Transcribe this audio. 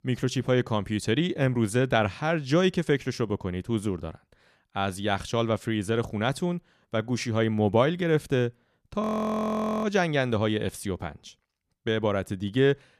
میکروچیپ های کامپیوتری امروزه در هر جایی که فکرشو بکنید حضور دارند از یخچال و فریزر خونتون و گوشی های موبایل گرفته تا جنگنده های 35 به عبارت دیگه